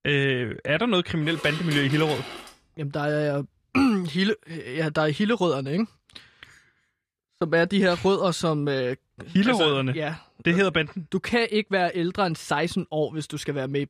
er der noget kriminelt bandemiljø i Hillerød? Jamen, der er ja, der er Hillerøderne, ikke? Som er de her rødder, som... Øh, Hillerøderne? Altså, ja. Det hedder banden? Du kan ikke være ældre end 16 år, hvis du skal være med i